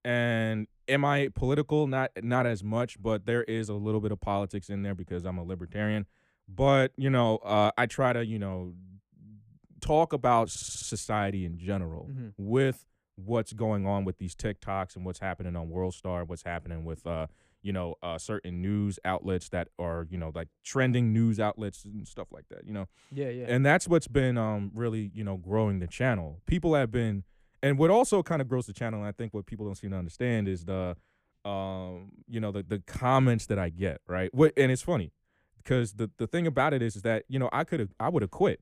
and am i political not not as much but there is a little bit of politics in there because i'm a libertarian but you know uh, i try to you know Talk about society in general, mm-hmm. with what's going on with these TikToks and what's happening on WorldStar, what's happening with uh, you know, uh, certain news outlets that are you know like trending news outlets and stuff like that, you know. Yeah, yeah. And that's what's been um really you know growing the channel. People have been, and what also kind of grows the channel, and I think what people don't seem to understand is the, um, you know the the comments that I get, right? What and it's funny, because the the thing about it is, is that you know I could have I would have quit.